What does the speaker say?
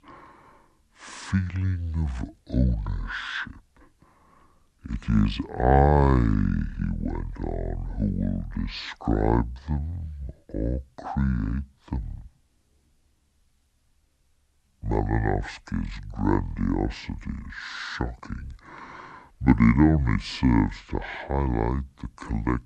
Feeling of ownership. It is I, he went on, who will describe them or create them. Malinowski's grandiosity is shocking, but it only serves to highlight the